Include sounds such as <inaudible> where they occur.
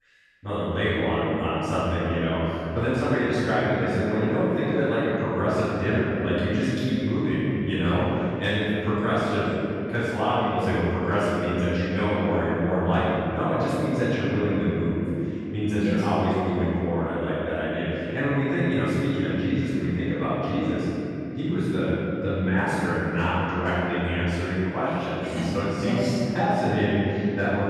another label on on something you know but then somebody described it they said well you know think of it like a progressive dinner like you just keep moving you know yeah. and if progressive because a lot of people say well progressive means that you know more you're more enlightened no it just means that you're willing to move it means that yes. you're always moving forward i like that idea and when we think you know speaking of jesus when we think about jesus he was the the master at not directly answering questions. And so it seems <laughs> yes. fascinating that we're